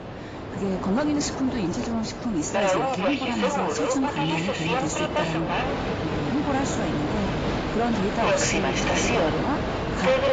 그게 건강기능식품도 인체 적용식품이 있어야지 이렇게 홍보를 하면서 체중 감량에 도움이 될수 있다라는 그~ 홍보를 할 수가 있는데 그런 데이터 없이 과대광고와 각